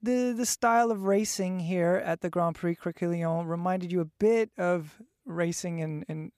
the the style of racing here at the grand prix creculon reminded you a bit of racing in, in